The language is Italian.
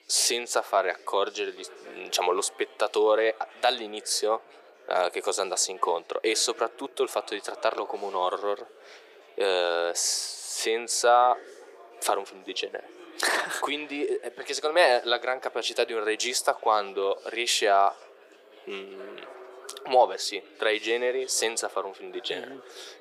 senza fare accorgere diciamo, lo spettatore dall'inizio uh, che cosa andasse incontro e soprattutto il fatto di trattarlo come un horror uh, senza fare un film di genere. Quindi, perché secondo me è la gran capacità di un regista quando riesce a mm, muoversi tra i generi senza fare un film di genere.